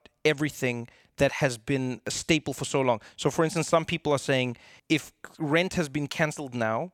everything that has been a staple for so long. So for instance, some people are saying, if rent has been canceled now,